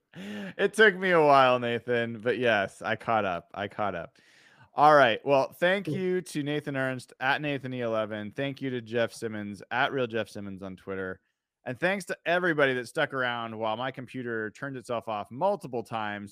It took me a while, Nathan, but yes, I caught up. I caught up. All right. Well, thank you to Nathan Ernst at Nathan E11. Thank you to Jeff Simmons at Real Jeff Simmons on Twitter. And thanks to everybody that stuck around while my computer turned itself off multiple